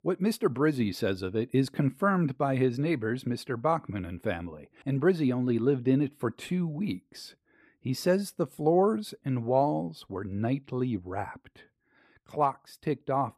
What Mr. Brizzy says of it is confirmed by his neighbors, Mr. Bachman and family, and Brizzy only lived in it for two weeks. He says the floors and walls were nightly wrapped, clocks ticked off